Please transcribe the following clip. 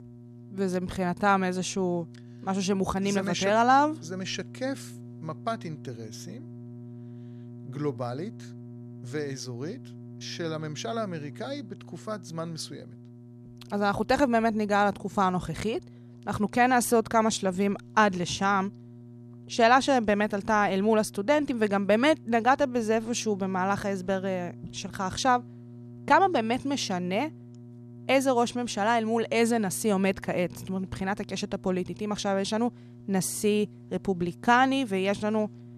וזה מבחינתם איזשהו... משהו שמוכנים לוותר משק... עליו. זה משקף מפת אינטרסים גלובלית ואזורית של הממשל האמריקאי בתקופת זמן מסוימת. אז אנחנו תכף באמת ניגע לתקופה הנוכחית, אנחנו כן נעשה עוד כמה שלבים עד לשם. שאלה שבאמת עלתה אל מול הסטודנטים, וגם באמת נגעת בזה איפשהו במהלך ההסבר שלך עכשיו, כמה באמת משנה? איזה ראש ממשלה אל מול איזה נשיא עומד כעת? זאת אומרת, מבחינת הקשת הפוליטית, אם עכשיו יש לנו נשיא רפובליקני ויש לנו